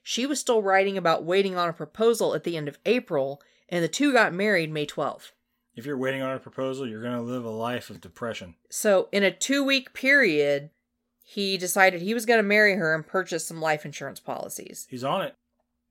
she was still writing about waiting on a proposal at the end of April, and the two got married May twelfth. If you're waiting on a proposal, you're gonna live a life of depression. So in a two-week period, he decided he was gonna marry her and purchase some life insurance policies. He's on it.